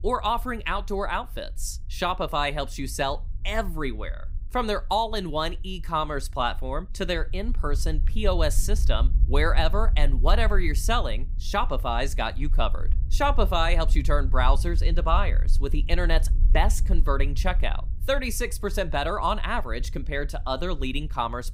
or offering outdoor outfits, Shopify helps you sell Everywhere. From their all in one e commerce platform to their in person POS system, wherever and whatever you're selling, Shopify's got you covered. Shopify helps you turn browsers into buyers with the internet's best converting checkout, 36% better on average compared to other leading commerce